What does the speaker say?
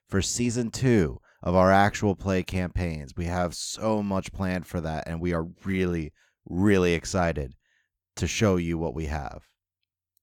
for season two of our actual play campaigns. We have so much planned for that, and we are really, really excited to show you what we have.